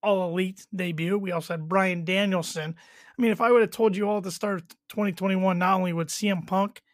all elite debut. We also had Brian Danielson. I mean, if I would have told you all at the start of 2021, not only would CM Punk